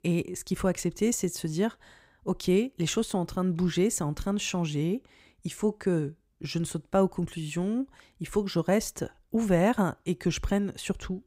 Et ce qu'il faut accepter, c'est de se dire Ok, les choses sont en train de bouger, c'est en train de changer. Il faut que je ne saute pas aux conclusions. Il faut que je reste ouvert et que je prenne surtout